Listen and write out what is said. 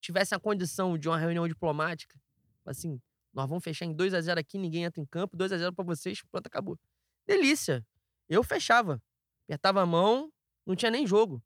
tivesse a condição de uma reunião diplomática, assim... Nós vamos fechar em 2x0 aqui, ninguém entra em campo. 2 a 0 para vocês, pronto, acabou. Delícia! Eu fechava. Apertava a mão, não tinha nem jogo.